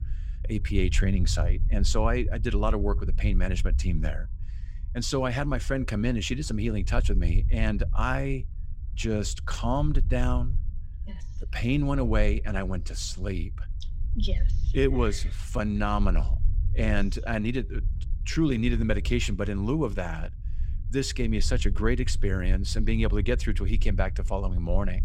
APA training site. And so I, I did a lot of work with the pain management team there. And so I had my friend come in and she did some healing touch with me. And I just calmed down. Yes. The pain went away and I went to sleep. Yes, it was phenomenal and I needed truly needed the medication but in lieu of that this gave me such a great experience and being able to get through till he came back the following morning